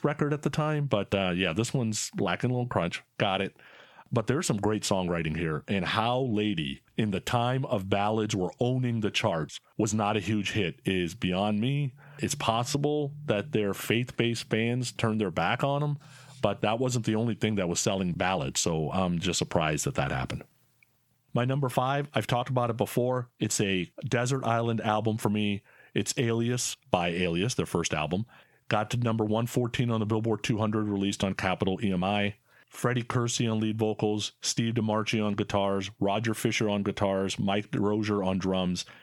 record at the time. But uh, yeah, this one's lacking a little crunch, got it. But there's some great songwriting here. And How Lady in the Time of Ballads were owning the charts was not a huge hit. It is beyond me. It's possible that their faith-based fans turned their back on them, but that wasn't the only thing that was selling ballads. So I'm just surprised that that happened. My number five, I've talked about it before. It's a Desert Island album for me. It's Alias by Alias, their first album. Got to number 114 on the Billboard 200, released on Capitol EMI. Freddie Kersey on lead vocals, Steve Demarchi on guitars, Roger Fisher on guitars, Mike Rozier on drums,